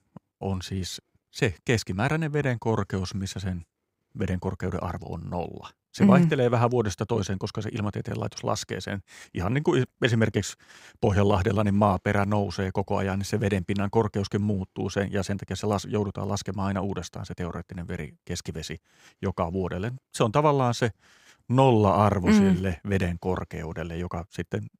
on siis se keskimääräinen veden korkeus, missä sen veden korkeuden arvo on nolla. Se vaihtelee mm-hmm. vähän vuodesta toiseen, koska se ilmatieteen laitos laskee sen ihan niin kuin esimerkiksi Pohjanlahdella, niin maaperä nousee koko ajan, niin se vedenpinnan korkeuskin muuttuu sen ja sen takia se las- joudutaan laskemaan aina uudestaan se teoreettinen veri keskivesi joka vuodelle. Se on tavallaan se nolla-arvo sille mm-hmm. veden korkeudelle, joka sitten